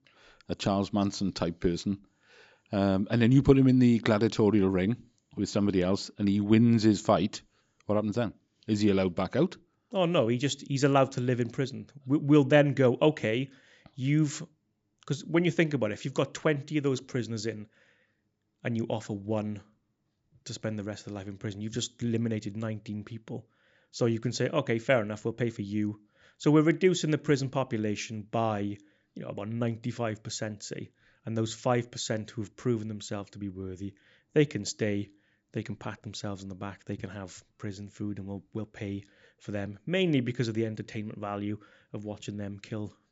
a charles manson type person, um, and then you put him in the gladiatorial ring with somebody else and he wins his fight, what happens then? is he allowed back out? Oh no! He just—he's allowed to live in prison. We'll then go. Okay, you've because when you think about it, if you've got twenty of those prisoners in, and you offer one to spend the rest of the life in prison, you've just eliminated nineteen people. So you can say, okay, fair enough. We'll pay for you. So we're reducing the prison population by you know about ninety-five percent, say, and those five percent who have proven themselves to be worthy, they can stay they can pat themselves on the back. they can have prison food and we'll, we'll pay for them, mainly because of the entertainment value of watching them kill